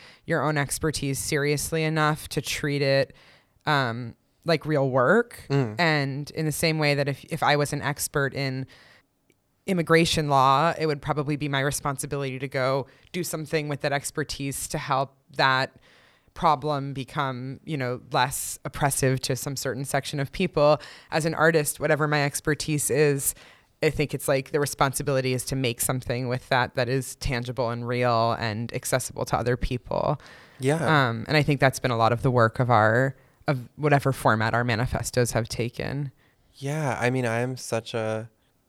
your own expertise seriously enough to treat it um, like real work. Mm. And in the same way that if if I was an expert in immigration law, it would probably be my responsibility to go do something with that expertise to help that problem become, you know, less oppressive to some certain section of people. As an artist, whatever my expertise is, i think it's like the responsibility is to make something with that that is tangible and real and accessible to other people yeah Um. and i think that's been a lot of the work of our of whatever format our manifestos have taken yeah i mean i'm such a